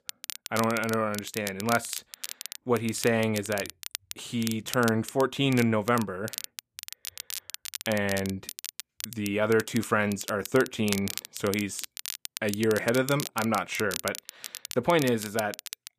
I don't. I don't understand unless. What he's saying is that he turned fourteen in November, and the other two friends are thirteen, so he's a year ahead of them. I'm not sure, but the point is, is that